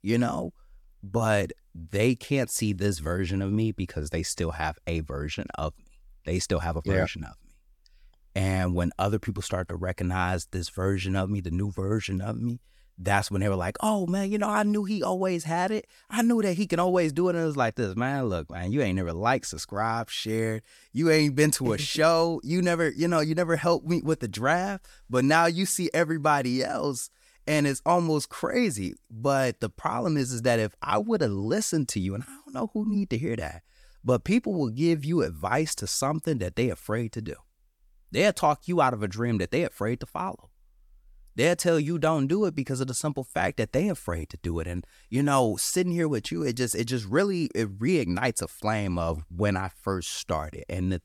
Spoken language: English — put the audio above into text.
You know. But they can't see this version of me because they still have a version of me. They still have a version yeah. of me. And when other people start to recognize this version of me, the new version of me, that's when they were like, oh man, you know, I knew he always had it. I knew that he can always do it. And it was like this man, look, man, you ain't never liked, subscribed, shared. You ain't been to a show. You never, you know, you never helped me with the draft, but now you see everybody else and it's almost crazy but the problem is is that if I would have listened to you and I don't know who need to hear that but people will give you advice to something that they are afraid to do they'll talk you out of a dream that they are afraid to follow they'll tell you don't do it because of the simple fact that they are afraid to do it and you know sitting here with you it just it just really it reignites a flame of when I first started and the